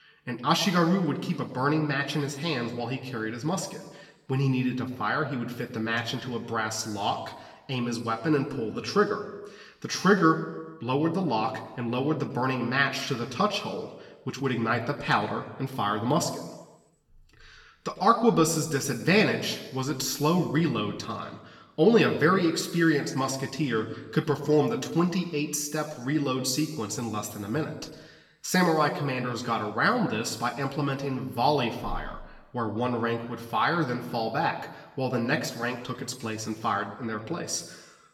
and ashigaru would keep a burning match in his hands while he carried his musket. when he needed to fire, he would fit the match into a brass lock, aim his weapon, and pull the trigger. the trigger lowered the lock and lowered the burning match to the touch hole, which would ignite the powder and fire the musket. the arquebus's disadvantage was its slow reload time. only a very experienced musketeer could perform the 28 step reload sequence in less than a minute. Samurai commanders got around this by implementing volley fire, where one rank would fire then fall back, while the next rank took its place and fired in their place.